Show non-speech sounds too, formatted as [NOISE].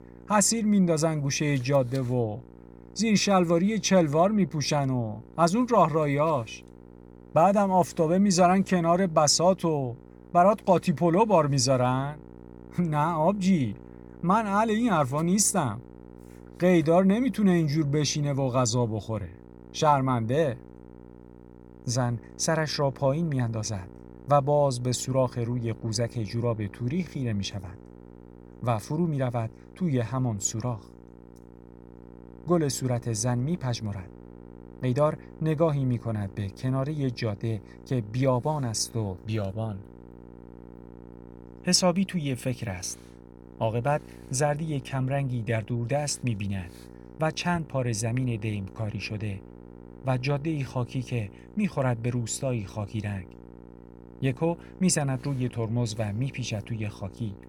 حسیر میندازن گوشه جاده و زیر شلواری چلوار میپوشن و از اون راه رایاش بعدم آفتابه میذارن کنار بسات و برات قاطی پلو بار میذارن [تصوح] [تصوح] نه آبجی من اهل این حرفا نیستم قیدار نمیتونه اینجور بشینه و غذا بخوره. شرمنده. زن سرش را پایین میاندازد و باز به سوراخ روی قوزک جوراب توری خیره می شود و فرو می رود توی همان سوراخ. گل صورت زن می پجمرد. قیدار نگاهی می کند به کناره جاده که بیابان است و بیابان. حسابی توی فکر است. عاقبت زردی کمرنگی در دور دست می بیند و چند پار زمین دیم کاری شده و جاده خاکی که می خورد به روستایی خاکی رنگ. یکو می زند روی ترمز و می روی توی خاکی.